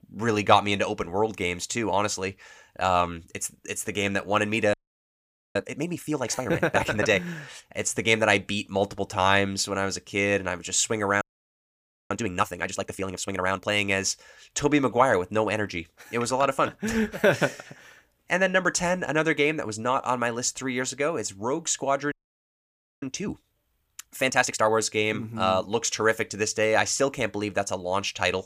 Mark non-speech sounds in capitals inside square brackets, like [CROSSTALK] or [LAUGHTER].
really got me into open world games too, honestly. Um, it's, it's the game that wanted me to, it made me feel like Spider-Man back [LAUGHS] in the day. It's the game that I beat multiple times when I was a kid and I would just swing around doing nothing. I just liked the feeling of swinging around playing as Toby Maguire with no energy. It was a lot of fun. [LAUGHS] And then number ten, another game that was not on my list three years ago is Rogue Squadron Two. Fantastic Star Wars game, mm-hmm. uh, looks terrific to this day. I still can't believe that's a launch